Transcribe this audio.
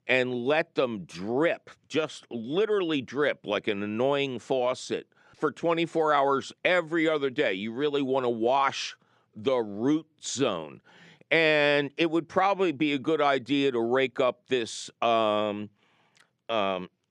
and let them drip, just literally drip like an annoying faucet for 24 hours every other day. You really want to wash the root zone, and it would probably be a good idea to rake up this um, um,